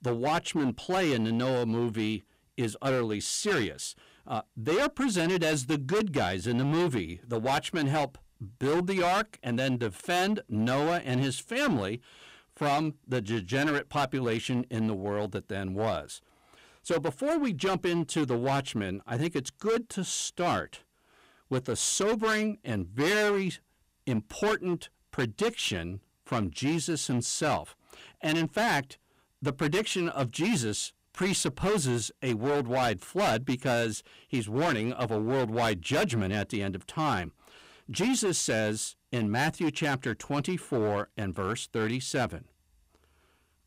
the Watchmen play in the Noah movie is utterly serious. Uh, they are presented as the good guys in the movie. The Watchmen help build the ark and then defend Noah and his family. From the degenerate population in the world that then was. So, before we jump into the Watchmen, I think it's good to start with a sobering and very important prediction from Jesus himself. And in fact, the prediction of Jesus presupposes a worldwide flood because he's warning of a worldwide judgment at the end of time. Jesus says in Matthew chapter 24 and verse 37,